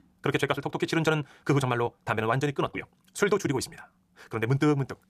그렇게 죄값을 톡톡히 치른 저는 그후 정말로 담배는 완전히 끊었고요, 술도 줄이고 있습니다. 그런데 문득 문득